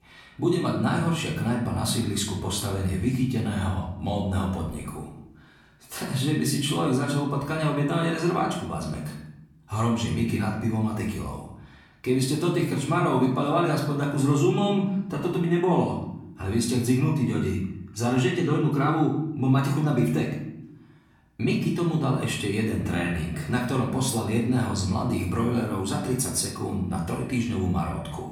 bude mať najhoršia knajpa na sídlisku postavenie vychyteného, módneho podniku. Takže by si človek začal upadkania objednávať rezerváčku, bazmek. Hromží myky nad pivom a tekilou. Keby ste to tých krčmarov vypaľovali aspoň takú s rozumom, tak toto by nebolo. Ale vy ste zignutí ďodi. Zarežete dojnú kravu, bo máte chuť na bivtek. Miki tomu dal ešte jeden tréning, na ktorom poslal jedného z mladých brojlerov za 30 sekúnd na trojtýžňovú marotku.